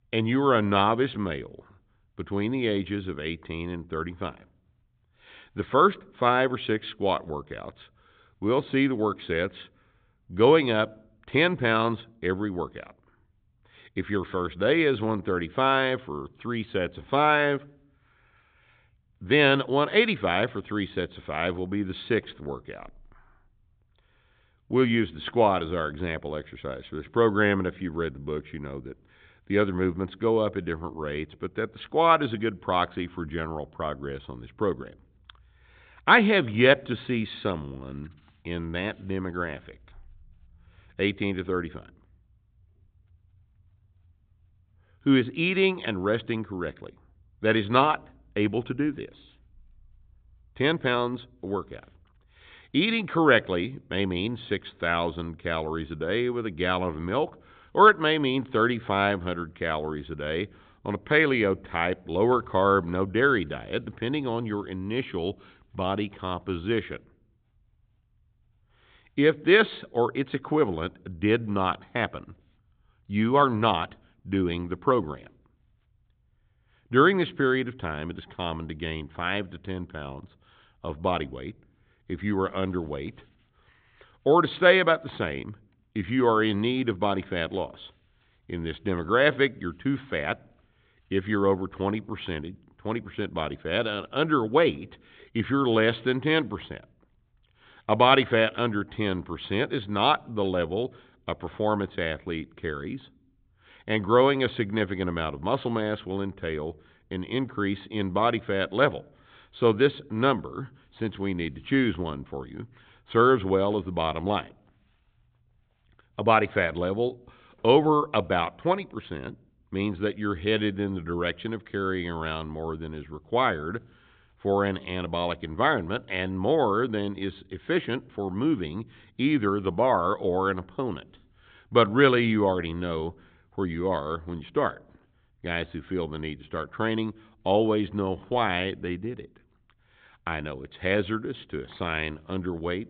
and you are a novice male, between the ages of 18 and 35. The first five or six squat workouts, we'll see the work sets going up ten pounds every workout. If your first day is one thirty-five for three sets of five, then one eighty-five for three sets of five will be the sixth workout. We'll use the squat as our example exercise for this program, and if you've read the books, you know that. The other movements go up at different rates, but that the squat is a good proxy for general progress on this program. I have yet to see someone in that demographic, 18 to 35, who is eating and resting correctly, that is not able to do this. 10 pounds a workout. Eating correctly may mean 6,000 calories a day with a gallon of milk. Or it may mean 3,500 calories a day on a paleo type, lower carb, no dairy diet, depending on your initial body composition. If this or its equivalent did not happen, you are not doing the program. During this period of time, it is common to gain 5 to 10 pounds of body weight if you are underweight, or to stay about the same. If you are in need of body fat loss, in this demographic, you're too fat if you're over 20%, 20% body fat and underweight if you're less than 10%. A body fat under 10% is not the level a performance athlete carries, and growing a significant amount of muscle mass will entail an increase in body fat level. So, this number, since we need to choose one for you, serves well as the bottom line. A body fat level over about 20% means that you're headed in the direction of carrying around more than is required for an anabolic environment and more than is efficient for moving either the bar or an opponent. But really, you already know where you are when you start. Guys who feel the need to start training always know why they did it. I know it's hazardous to assign underweight,